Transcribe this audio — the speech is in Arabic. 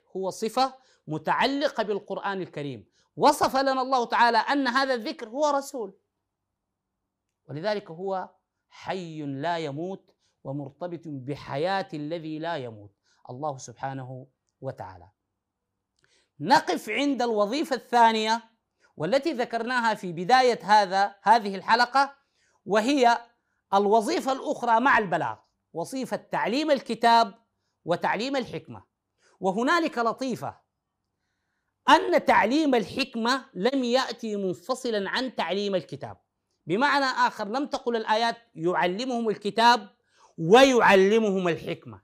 هو صفه متعلقه بالقران الكريم، وصف لنا الله تعالى ان هذا الذكر هو رسول ولذلك هو حي لا يموت ومرتبط بحياه الذي لا يموت الله سبحانه وتعالى. نقف عند الوظيفه الثانيه والتي ذكرناها في بدايه هذا هذه الحلقه وهي الوظيفه الاخرى مع البلاغ، وظيفه تعليم الكتاب وتعليم الحكمه. وهنالك لطيفه ان تعليم الحكمه لم ياتي منفصلا عن تعليم الكتاب، بمعنى اخر لم تقل الايات يعلمهم الكتاب ويعلمهم